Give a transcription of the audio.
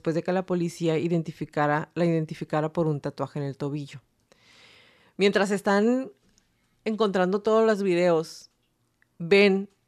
de que la policía identificara, la identificara por un tatuaje en el tobillo. Mientras están encontrando todos los videos, ven